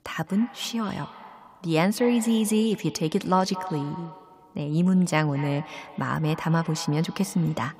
답은 쉬워요. The answer is easy if you take it logically. 네, 이 문장 오늘 마음에 담아보시면 좋겠습니다.